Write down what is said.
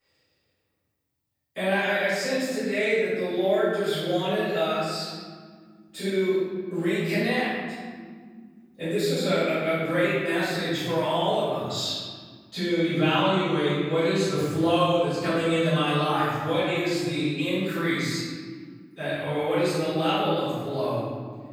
And I, I sense today that the Lord just wanted us to reconnect. And this is a, a great message for all of us to evaluate what is the flow that's coming into my life? What is the increase uh, or what is the level of flow?